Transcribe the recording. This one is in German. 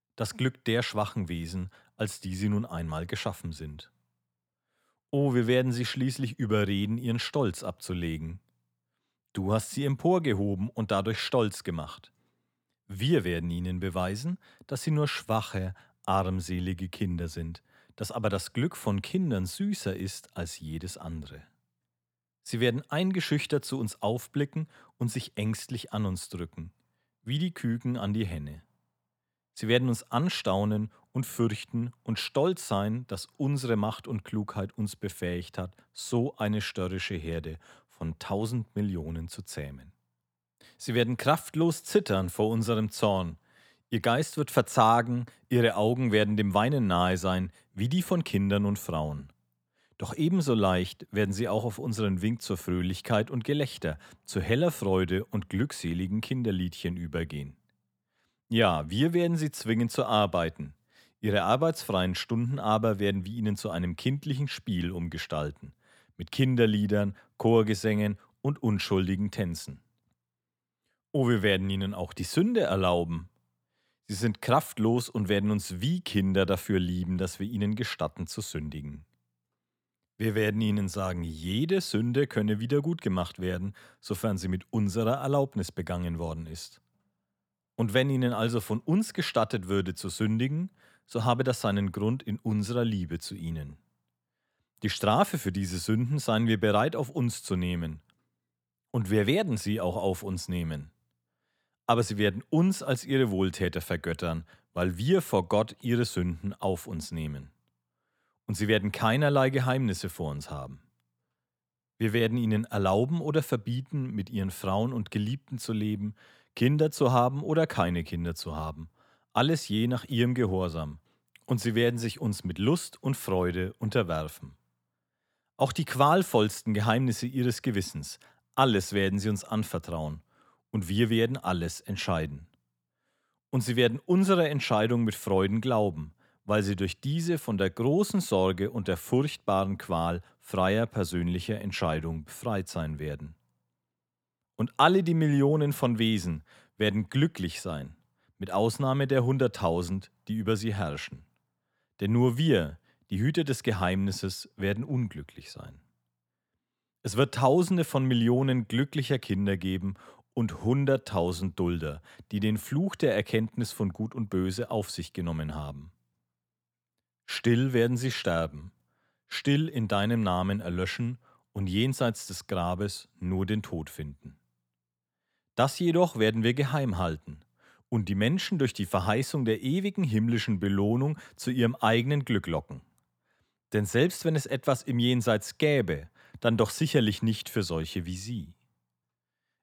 Das Glück der schwachen Wesen, als die sie nun einmal geschaffen sind. Oh, wir werden sie schließlich überreden, ihren Stolz abzulegen. Du hast sie emporgehoben und dadurch stolz gemacht. Wir werden ihnen beweisen, dass sie nur schwache, armselige Kinder sind, dass aber das Glück von Kindern süßer ist als jedes andere. Sie werden eingeschüchtert zu uns aufblicken und sich ängstlich an uns drücken, wie die Küken an die Henne. Sie werden uns anstaunen und fürchten und stolz sein, dass unsere Macht und Klugheit uns befähigt hat, so eine störrische Herde von tausend Millionen zu zähmen. Sie werden kraftlos zittern vor unserem Zorn. Ihr Geist wird verzagen, Ihre Augen werden dem Weinen nahe sein, wie die von Kindern und Frauen. Doch ebenso leicht werden sie auch auf unseren Wink zur Fröhlichkeit und Gelächter, zu heller Freude und glückseligen Kinderliedchen übergehen. Ja, wir werden sie zwingen zu arbeiten. Ihre arbeitsfreien Stunden aber werden wir ihnen zu einem kindlichen Spiel umgestalten, mit Kinderliedern, Chorgesängen und unschuldigen Tänzen. Oh, wir werden ihnen auch die Sünde erlauben. Sie sind kraftlos und werden uns wie Kinder dafür lieben, dass wir ihnen gestatten zu sündigen. Wir werden ihnen sagen, jede Sünde könne wiedergut gemacht werden, sofern sie mit unserer Erlaubnis begangen worden ist. Und wenn ihnen also von uns gestattet würde zu sündigen, so habe das seinen Grund in unserer Liebe zu ihnen. Die Strafe für diese Sünden seien wir bereit auf uns zu nehmen. Und wir werden sie auch auf uns nehmen. Aber sie werden uns als ihre Wohltäter vergöttern, weil wir vor Gott ihre Sünden auf uns nehmen. Und sie werden keinerlei Geheimnisse vor uns haben. Wir werden ihnen erlauben oder verbieten, mit ihren Frauen und Geliebten zu leben, Kinder zu haben oder keine Kinder zu haben, alles je nach ihrem Gehorsam. Und sie werden sich uns mit Lust und Freude unterwerfen. Auch die qualvollsten Geheimnisse ihres Gewissens, alles werden sie uns anvertrauen. Und wir werden alles entscheiden. Und sie werden unserer Entscheidung mit Freuden glauben weil sie durch diese von der großen Sorge und der furchtbaren Qual freier persönlicher Entscheidung befreit sein werden. Und alle die Millionen von Wesen werden glücklich sein, mit Ausnahme der Hunderttausend, die über sie herrschen. Denn nur wir, die Hüter des Geheimnisses, werden unglücklich sein. Es wird Tausende von Millionen glücklicher Kinder geben und Hunderttausend Dulder, die den Fluch der Erkenntnis von Gut und Böse auf sich genommen haben. Still werden sie sterben, still in deinem Namen erlöschen und jenseits des Grabes nur den Tod finden. Das jedoch werden wir geheim halten und die Menschen durch die Verheißung der ewigen himmlischen Belohnung zu ihrem eigenen Glück locken. Denn selbst wenn es etwas im Jenseits gäbe, dann doch sicherlich nicht für solche wie sie.